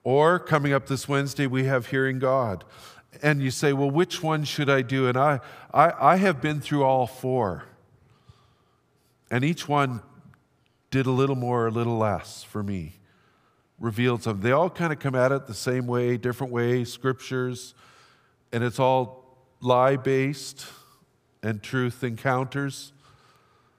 Or coming up this Wednesday, we have Hearing God. And you say, Well, which one should I do? And I, I, I have been through all four. And each one did a little more, a little less for me, revealed some. They all kind of come at it the same way, different way, scriptures. And it's all lie based. And truth encounters.